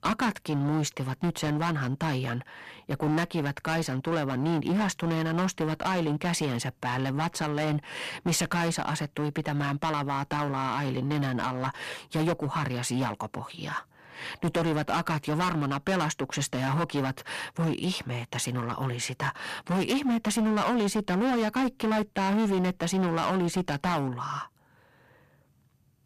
Akatkin muistivat nyt sen vanhan tajan, ja kun näkivät Kaisan tulevan niin ihastuneena, nostivat Ailin käsiensä päälle vatsalleen, missä Kaisa asettui pitämään palavaa taulaa Ailin nenän alla, ja joku harjasi jalkopohjaa. Nyt olivat Akat jo varmana pelastuksesta ja hokivat, Voi ihme, että sinulla oli sitä, voi ihme, että sinulla oli sitä luoja, kaikki laittaa hyvin, että sinulla oli sitä taulaa.